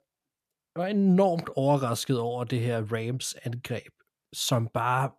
jeg var enormt overrasket over det her Rams-angreb, som bare